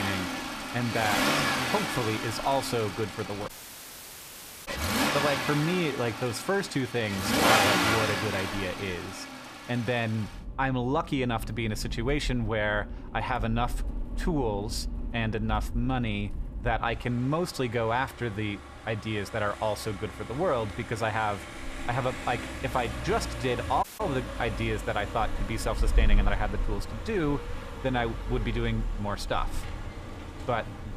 and that hopefully is also good for the world. But like for me like those first two things are like what a good idea is. And then I'm lucky enough to be in a situation where I have enough tools and enough money That I can mostly go after the ideas that are also good for the world because I have, I have a, like, if I just did all the ideas that I thought could be self sustaining and that I had the tools to do, then I would be doing more stuff, but,